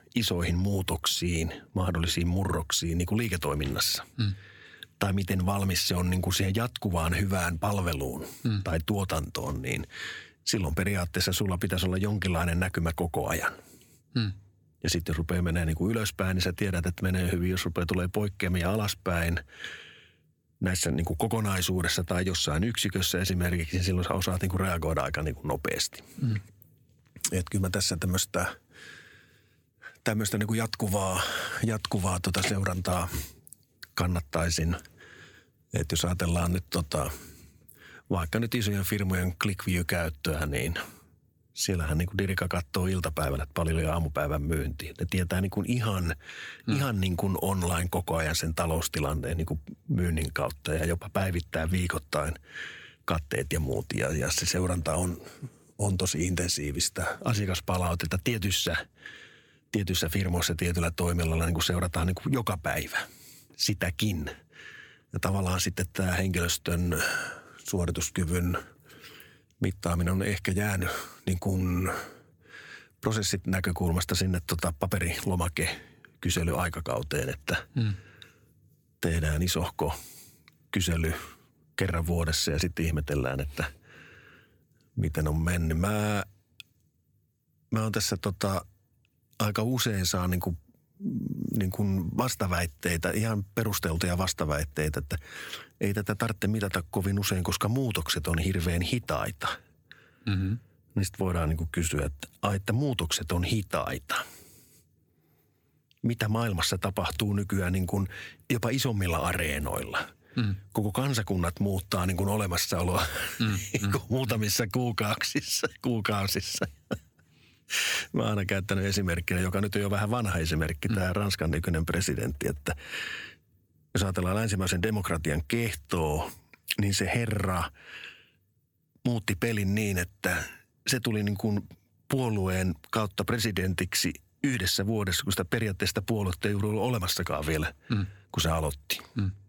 isoihin muutoksiin, mahdollisiin murroksiin niin kuin liiketoiminnassa, mm. tai miten valmis se on niin kuin siihen jatkuvaan hyvään palveluun mm. tai tuotantoon, niin silloin periaatteessa sulla pitäisi olla jonkinlainen näkymä koko ajan. Mm ja sitten jos rupeaa menemään niin ylöspäin, niin sä tiedät, että menee hyvin, jos rupeaa tulee poikkeamia alaspäin näissä niin kuin kokonaisuudessa tai jossain yksikössä esimerkiksi, niin silloin sä osaat niin kuin reagoida aika niin kuin nopeasti. Mm. Et kyllä mä tässä tämmöistä niin jatkuvaa, jatkuvaa tuota seurantaa kannattaisin. Että jos ajatellaan nyt tota, vaikka nyt isojen firmojen ClickView-käyttöä, niin Siellähän niin kuin Dirika katsoo iltapäivänä, että paljon paljonko aamupäivän myyntiin. Ne tietää niin kuin ihan, mm. ihan niin kuin online koko ajan sen taloustilanteen niin kuin myynnin kautta ja jopa päivittää viikoittain katteet ja muut. Ja, ja se seuranta on, on tosi intensiivistä. Asiakaspalautetta tietyissä, tietyissä firmoissa ja tietyllä toimialalla niin kuin seurataan niin kuin joka päivä sitäkin. Ja tavallaan sitten tämä henkilöstön suorituskyvyn mittaaminen on ehkä jäänyt – niin kuin prosessit näkökulmasta sinne tota paperilomake kysely aikakauteen, että mm. tehdään isohko kysely kerran vuodessa ja sitten ihmetellään, että miten on mennyt. Mä, mä on tässä tota, aika usein saan niinku, niinku vastaväitteitä, ihan perusteltuja vastaväitteitä, että ei tätä tarvitse mitata kovin usein, koska muutokset on hirveän hitaita. Mm-hmm. Sit niin sitten voidaan kysyä, että, että muutokset on hitaita. Mitä maailmassa tapahtuu nykyään niin kuin jopa isommilla areenoilla? Mm. Koko kansakunnat muuttaa niin kuin olemassaoloa mm. Mm. muutamissa kuukausissa. kuukausissa. Mä oon aina käyttänyt esimerkkinä, joka nyt on jo vähän vanha esimerkki, mm. tämä ranskan nykyinen presidentti. Että jos ajatellaan länsimaisen demokratian kehtoo, niin se herra muutti pelin niin, että se tuli niin kuin puolueen kautta presidentiksi yhdessä vuodessa, kun sitä periaatteesta puoluetta ei ollut olemassakaan vielä, mm. kun se aloitti.